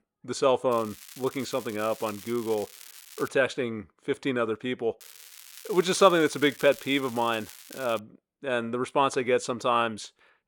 the cell phone looking something up on Google. Or texting 15 other people, which is something that's a big pet peeve of mine. Uh, and the response I get sometimes